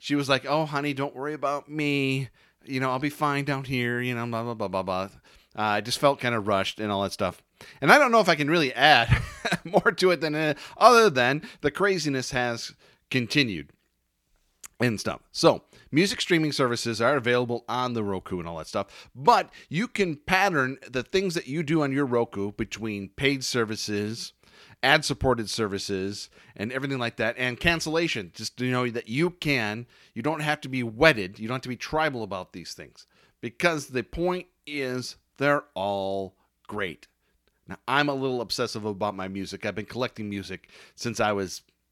she was like, Oh honey, don't worry about me. You know, I'll be fine down here, you know, blah blah blah blah blah uh, I just felt kind of rushed and all that stuff. And I don't know if I can really add more to it than uh, other than the craziness has continued and stuff. So, music streaming services are available on the Roku and all that stuff. But you can pattern the things that you do on your Roku between paid services, ad supported services, and everything like that, and cancellation. Just to know that you can, you don't have to be wedded, you don't have to be tribal about these things. Because the point is, they're all great. Now I'm a little obsessive about my music. I've been collecting music since I was